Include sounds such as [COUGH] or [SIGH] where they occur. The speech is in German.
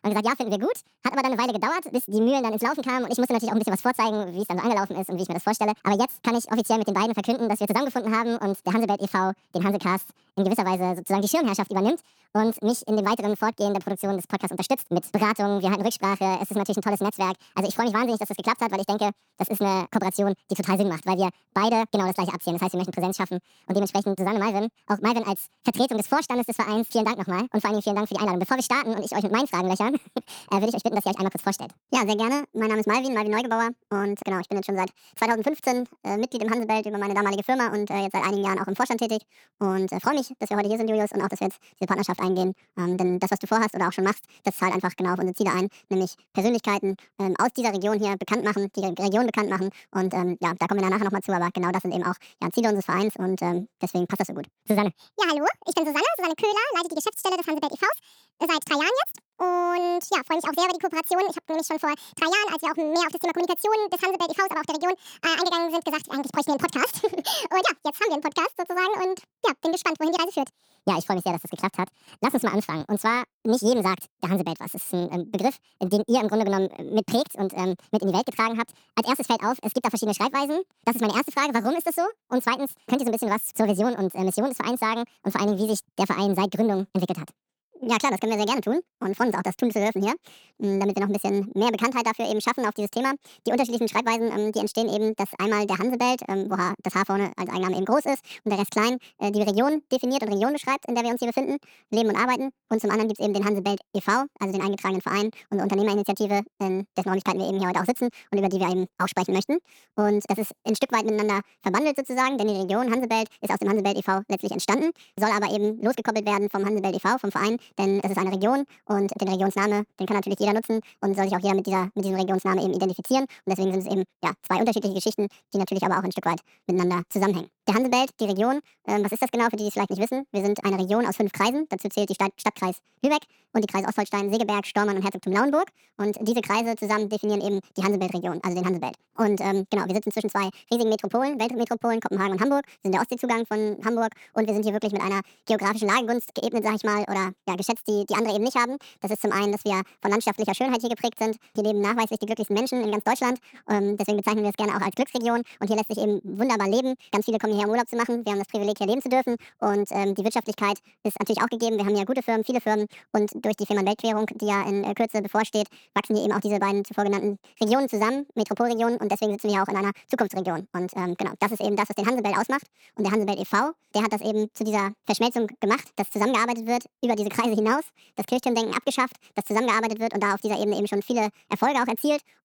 und gesagt, ja, finden wir gut. Hat aber dann eine Weile gedauert, bis die Mühlen dann ins Laufen kamen. Und ich musste natürlich auch ein bisschen was vorzeigen, wie es dann so angelaufen ist und wie ich mir das vorstelle. Aber jetzt kann ich offiziell mit den beiden verkünden, dass wir zusammengefunden haben und der Hansebelt e.V., den Hansecast in gewisser Weise sozusagen die Schirmherrschaft übernimmt. Und mich in dem weiteren Fortgehen der Produktion des Podcasts unterstützt mit Beratungen. Wir halten Rücksprache. Es ist natürlich ein tolles Netzwerk. Also ich freue mich wahnsinnig, dass das geklappt hat, weil ich denke, das ist eine Kooperation, die total Sinn macht, weil wir beide genau das Gleiche abziehen. Das heißt, wir möchten Präsenz schaffen. Und dementsprechend Susanne Malvin, auch Malvin als Vertretung des Vorstandes des Vereins. Vielen Dank nochmal und vor allen Dingen vielen Dank für die Einladung. Bevor wir starten und ich euch mit meinen Fragen löchern, [LAUGHS] würde ich euch bitten, dass ihr euch einmal kurz vorstellt. Ja, sehr gerne. Mein Name ist Malvin, Malvin Neugebauer und genau, ich bin jetzt schon seit 2015 äh, Mitglied im Hansebelt über meine damalige Firma und äh, jetzt seit einigen Jahren auch im Vorstand tätig und äh, freue mich, dass wir heute hier sind, Julius, und auch, dass wir jetzt diese Partnerschaft eingehen. Ähm, denn das, was du vorhast oder auch schon machst, das zahlt einfach genau auf unsere Ziele ein, nämlich Persönlichkeiten ähm, aus dieser Region hier bekannt machen, die Re- Region bekannt machen. Und ähm, ja, da kommen wir nachher nochmal zu, aber genau das sind eben auch ja, Ziele unseres Vereins und ähm, deswegen passt das so gut. Susanne. Ja, hallo. Ich bin Susanne. Susanne Köhler leitet die Geschäftsstelle des Hansebelt e.V. seit drei Jahren jetzt. Und ja, freue mich auch sehr über die Kooperation. Ich habe nämlich schon vor drei Jahren, als wir auch mehr auf das Thema Kommunikation des Hansebelt e.V.s, aber auch der Region äh, eingegangen sind, gesagt, eigentlich bräuchten wir einen Podcast. [LAUGHS] und ja, jetzt haben wir einen Podcast sozusagen und ja, bin gespannt, wohin die Reise führt. Ja, ich freue mich sehr, dass das geklappt hat. Lass uns mal anfangen. Und zwar nicht jedem sagt der Hansebelt was. Es ist ein Begriff, den ihr im Grunde genommen mitprägt und ähm, mit in die Welt getragen habt. Als erstes fällt auf, es gibt da verschiedene Schreibweisen. Das ist meine erste Frage. Warum ist das so? Und zweitens, könnt ihr so ein bisschen was zur Vision und äh, Mission des Vereins sagen und vor allen Dingen, wie sich der Verein seit Gründung entwickelt hat? Ja, klar, das können wir sehr gerne tun und freuen uns auch das tun zu dürfen hier damit wir noch ein bisschen mehr Bekanntheit dafür eben schaffen auf dieses Thema. Die unterschiedlichen Schreibweisen, die entstehen eben, dass einmal der Hansebelt, wo das H vorne als Eigenname eben groß ist und der Rest klein, die Region definiert und Region beschreibt, in der wir uns hier befinden, leben und arbeiten. Und zum anderen gibt es eben den Hansebelt e.V., also den eingetragenen Verein, unsere Unternehmerinitiative in dessen Räumlichkeiten wir eben hier heute auch sitzen und über die wir eben auch sprechen möchten. Und das ist ein Stück weit miteinander verbandelt sozusagen, denn die Region Hansebelt ist aus dem Hansebelt-EV letztlich entstanden, soll aber eben losgekoppelt werden vom Hansebelt-EV, vom Verein, denn das ist eine Region und den Regionsname, den kann natürlich jeder nutzen und soll sich auch jeder mit, dieser, mit diesem Regionsname eben identifizieren. Und deswegen sind es eben, ja, zwei unterschiedliche Geschichten, die natürlich aber auch ein Stück weit miteinander zusammenhängen. Der Hansebelt, die Region, ähm, was ist das genau, für die, die es vielleicht nicht wissen? Wir sind eine Region aus fünf Kreisen. Dazu zählt die Stadt, Stadtkreis Lübeck und die Kreise Ostholstein, Segeberg, Stormann und Herzogtum Lauenburg. Und diese Kreise zusammen definieren eben die Hansenbelt-Region, also den Hansebelt. Und ähm, genau, wir sitzen zwischen zwei riesigen Metropolen, Weltmetropolen, Kopenhagen und Hamburg. Wir sind der Ostseezugang von Hamburg und wir sind hier wirklich mit einer geografischen Lagengunst geebnet, sag ich mal, oder. Ja, geschätzt, die die andere eben nicht haben. Das ist zum einen, dass wir von landschaftlicher Schönheit hier geprägt sind. Hier leben nachweislich die glücklichsten Menschen in ganz Deutschland. Und deswegen bezeichnen wir es gerne auch als Glücksregion. Und hier lässt sich eben wunderbar leben. Ganz viele kommen hierher, um Urlaub zu machen. Wir haben das Privileg, hier leben zu dürfen. Und ähm, die Wirtschaftlichkeit ist natürlich auch gegeben. Wir haben hier gute Firmen, viele Firmen. Und durch die Firmenweltquerung, weltquerung die ja in Kürze bevorsteht, wachsen hier eben auch diese beiden zuvor genannten Regionen zusammen, Metropolregionen. Und deswegen sitzen wir ja auch in einer Zukunftsregion. Und ähm, genau, das ist eben das, was den Hansebelt ausmacht. Und der Hansebelt EV, der hat das eben zu dieser Verschmelzung gemacht, dass zusammengearbeitet wird über diese Kreise hinaus das Kirchturmdenken abgeschafft, das zusammengearbeitet wird und da auf dieser Ebene eben schon viele Erfolge auch erzielt.